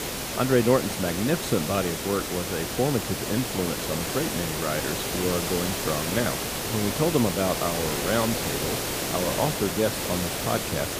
Andre Norton's magnificent body of work was a formative influence on a great many writers who are going strong now. When we told them about our roundtable, our author guest on this podcast